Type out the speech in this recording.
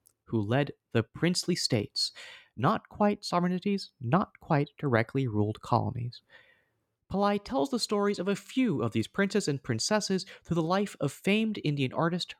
who led the princely states. Not quite sovereignties, not quite directly ruled colonies. Palai tells the stories of a few of these princes and princesses through the life of famed Indian artist